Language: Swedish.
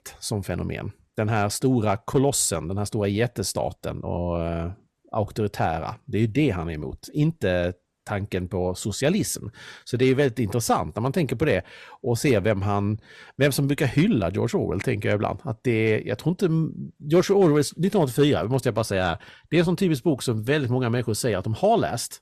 som fenomen den här stora kolossen, den här stora jättestaten och uh, auktoritära. Det är ju det han är emot, inte tanken på socialism. Så det är ju väldigt intressant när man tänker på det och ser vem, han, vem som brukar hylla George Orwell, tänker jag ibland. Att det, jag tror inte... George Orwells 1984, det måste jag bara säga, det är en sån typisk bok som väldigt många människor säger att de har läst,